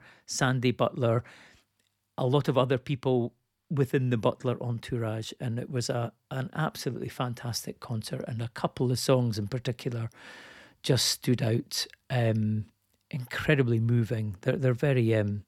sandy butler a lot of other people within the butler entourage and it was a an absolutely fantastic concert and a couple of songs in particular just stood out um, incredibly moving they're, they're very um,